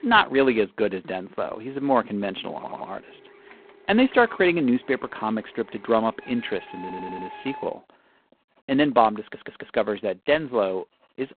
not really as good as Denslow. He's a more conventional artist. And they start creating a newspaper comic strip to drum up interest in this sequel. And then Baum discovers that Denslow is